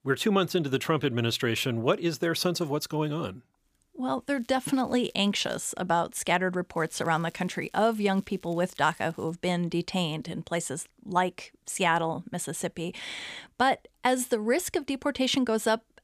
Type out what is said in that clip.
we're two months into the trump administration what is their sense of what's going on well, they're definitely anxious about scattered reports around the country of young people with DACA who have been detained in places like Seattle, Mississippi. But as the risk of deportation goes up,